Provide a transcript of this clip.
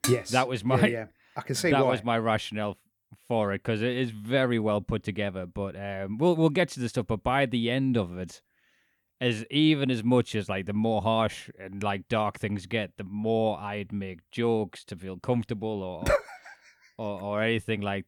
Yes, that was my. yeah. yeah. I can see that why. was my rationale for it cuz it is very well put together but um we'll we'll get to the stuff but by the end of it is even as much as like the more harsh and like dark things get the more i'd make jokes to feel comfortable or or, or, or anything like